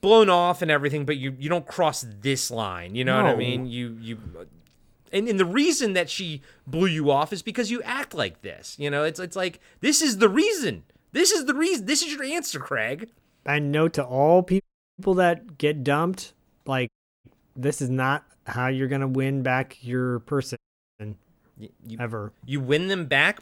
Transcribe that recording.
blown off and everything but you you don't cross this line you know no. what i mean you you and, and the reason that she blew you off is because you act like this. You know, it's it's like this is the reason. This is the reason. This is your answer, Craig. I know to all people that get dumped, like this is not how you're gonna win back your person you, you, ever. You win them back